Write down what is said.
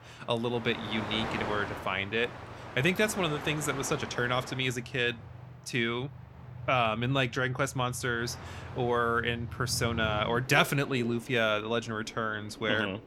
a little bit unique in order to find it. I think that's one of the things that was such a turnoff to me as a kid too. Um, in like Dragon Quest monsters, or in Persona, or definitely Lufia: The Legend of Returns, where